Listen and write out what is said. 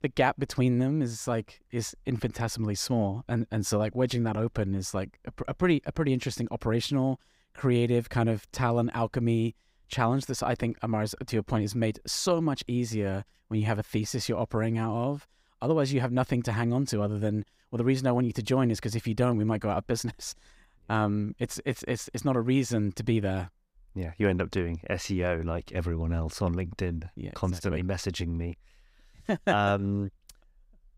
the gap between them is like is infinitesimally small, and and so like wedging that open is like a, a pretty a pretty interesting operational, creative kind of talent alchemy challenge. This I think, Amaris, to your point, is made so much easier when you have a thesis you're operating out of. Otherwise, you have nothing to hang on to other than. Well, the reason I want you to join is because if you don't, we might go out of business. Um, it's it's it's it's not a reason to be there. Yeah, you end up doing SEO like everyone else on LinkedIn, yeah, constantly exactly. messaging me. Um,